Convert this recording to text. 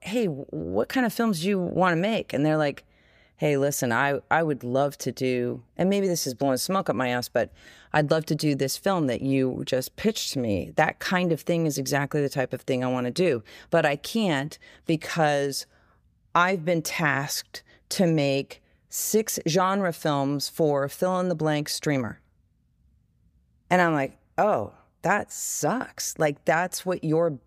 hey what kind of films do you want to make and they're like Hey, listen, I, I would love to do, and maybe this is blowing smoke up my ass, but I'd love to do this film that you just pitched to me. That kind of thing is exactly the type of thing I want to do. But I can't because I've been tasked to make six genre films for fill in the blank streamer. And I'm like, oh. That sucks. Like, that's what you're